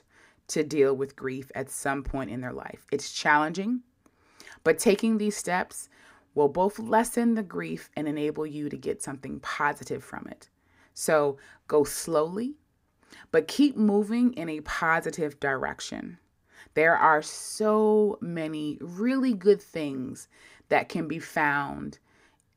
to deal with grief at some point in their life. It's challenging, but taking these steps. Will both lessen the grief and enable you to get something positive from it. So go slowly, but keep moving in a positive direction. There are so many really good things that can be found